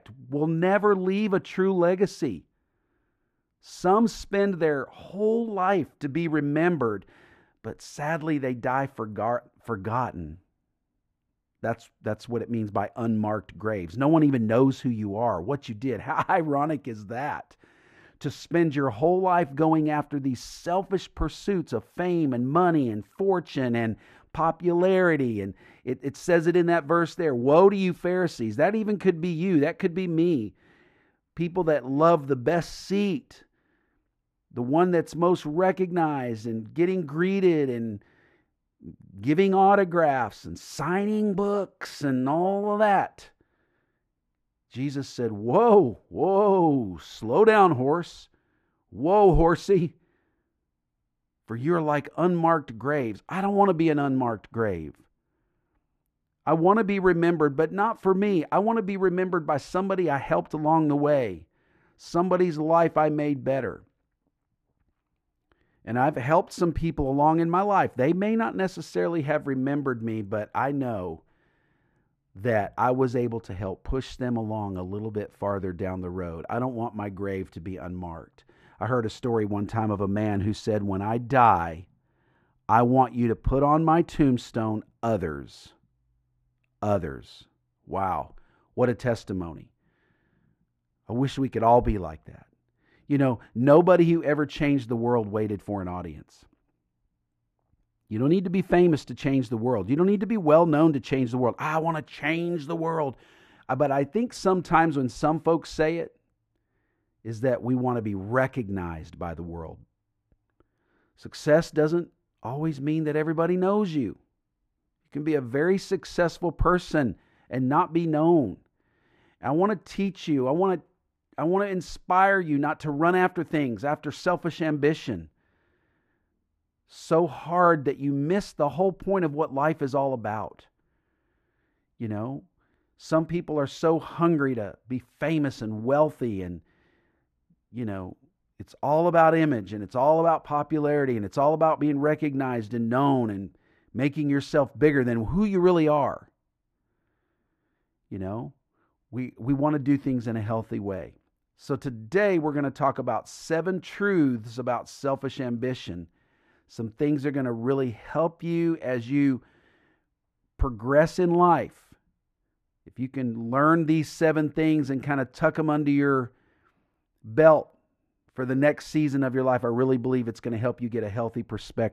will never leave a true legacy. Some spend their whole life to be remembered, but sadly they die forgar- forgotten. That's that's what it means by unmarked graves. No one even knows who you are, what you did. How ironic is that? To spend your whole life going after these selfish pursuits of fame and money and fortune and popularity, and it, it says it in that verse there. Woe to you, Pharisees! That even could be you. That could be me. People that love the best seat, the one that's most recognized, and getting greeted and. Giving autographs and signing books and all of that. Jesus said, Whoa, whoa, slow down, horse. Whoa, horsey. For you are like unmarked graves. I don't want to be an unmarked grave. I want to be remembered, but not for me. I want to be remembered by somebody I helped along the way, somebody's life I made better. And I've helped some people along in my life. They may not necessarily have remembered me, but I know that I was able to help push them along a little bit farther down the road. I don't want my grave to be unmarked. I heard a story one time of a man who said, When I die, I want you to put on my tombstone others. Others. Wow. What a testimony. I wish we could all be like that. You know, nobody who ever changed the world waited for an audience. You don't need to be famous to change the world. You don't need to be well known to change the world. I want to change the world. But I think sometimes when some folks say it, is that we want to be recognized by the world. Success doesn't always mean that everybody knows you. You can be a very successful person and not be known. And I want to teach you. I want to. I want to inspire you not to run after things, after selfish ambition, so hard that you miss the whole point of what life is all about. You know, some people are so hungry to be famous and wealthy, and, you know, it's all about image and it's all about popularity and it's all about being recognized and known and making yourself bigger than who you really are. You know, we, we want to do things in a healthy way. So, today we're going to talk about seven truths about selfish ambition. Some things are going to really help you as you progress in life. If you can learn these seven things and kind of tuck them under your belt for the next season of your life, I really believe it's going to help you get a healthy